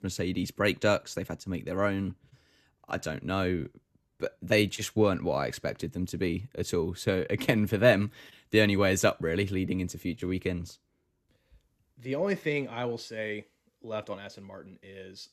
brake ducts. They've had to make their own. I don't know, but they just weren't what I expected them to be at all. So, again, for them, the only way is up really leading into future weekends. The only thing I will say left on Aston Martin is